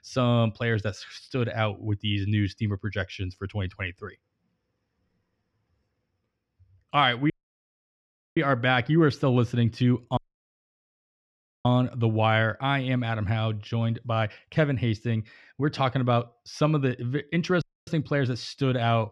some players that stood out with these new Steamer projections for 2023. All right, we are back. You are still listening to On the Wire. I am Adam Howe, joined by Kevin Hasting. We're talking about some of the v- interesting players that stood out